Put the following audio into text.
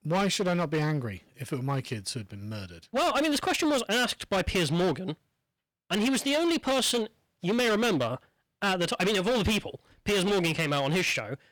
Why should I not be angry if it were my kids who had been murdered? Well, I mean, this question was asked by Piers Morgan, and he was the only person you may remember at the. T- I mean, of all the people, Piers Morgan came out on his show